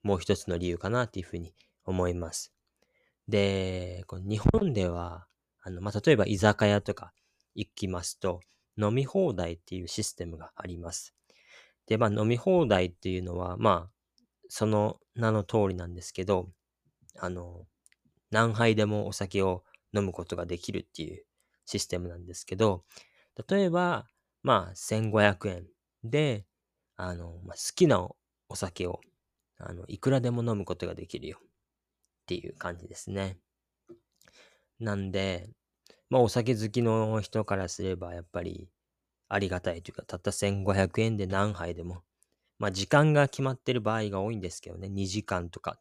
もう一つの理由かなというふうに思います。で、日本では、あの、ま、例えば居酒屋とか行きますと、飲み放題っていうシステムがあります。で、ま、飲み放題っていうのは、ま、その名の通りなんですけど、あの、何杯でもお酒を飲むことができるっていうシステムなんですけど、例えば、ま、1500円で、あの、好きなお酒を、あの、いくらでも飲むことができるよ。っていう感じですね。なんで、まあ、お酒好きの人からすれば、やっぱり、ありがたいというか、たった1500円で何杯でも、まあ、時間が決まってる場合が多いんですけどね、2時間とか、